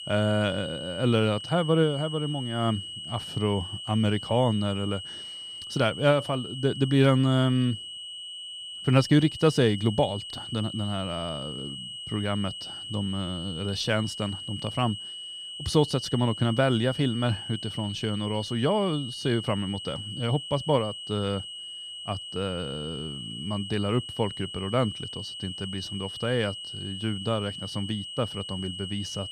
Eller att här var det, här var det många afroamerikaner eller sådär. I alla fall det, det blir en för den här ska ju rikta sig globalt, den, den här programmet, de, eller tjänsten de tar fram. Och på så sätt ska man då kunna välja filmer utifrån kön och ras. Och jag ser ju fram emot det. Jag hoppas bara att, att man delar upp folkgrupper ordentligt så att det inte blir som det ofta är, att judar räknas som vita för att de vill bevisa